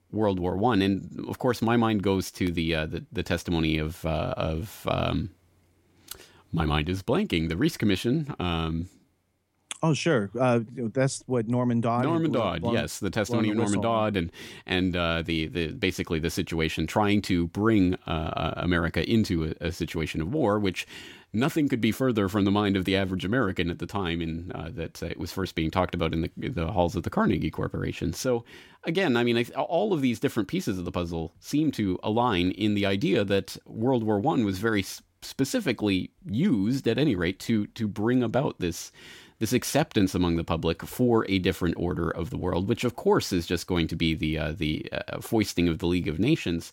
World War One and of course my mind goes to the uh the, the testimony of uh of um my mind is blanking the Reese Commission, um Oh sure, uh, that's what Norman Dodd. Norman was Dodd, involved. yes, the testimony of Norman Dodd, and and uh, the the basically the situation trying to bring uh, America into a, a situation of war, which nothing could be further from the mind of the average American at the time in uh, that uh, it was first being talked about in the, in the halls of the Carnegie Corporation. So again, I mean, I th- all of these different pieces of the puzzle seem to align in the idea that World War I was very s- specifically used, at any rate, to to bring about this this acceptance among the public for a different order of the world, which of course is just going to be the, uh, the uh, foisting of the League of Nations